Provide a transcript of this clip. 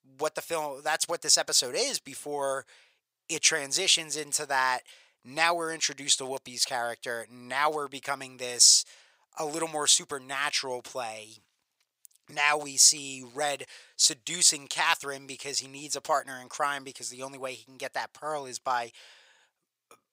what the film, that's what this episode is before it transitions into that. Now we're introduced to Whoopi's character. Now we're becoming this a little more supernatural play. Now we see Red seducing Catherine because he needs a partner in crime because the only way he can get that pearl is by